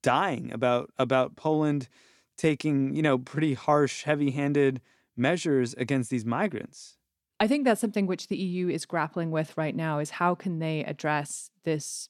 dying about, about poland taking you know pretty harsh heavy handed measures against these migrants i think that's something which the eu is grappling with right now is how can they address this